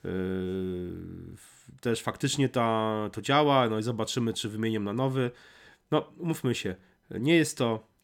yy, f- też faktycznie ta, to działa. No i zobaczymy, czy wymienię na nowy. No, umówmy się. Nie jest to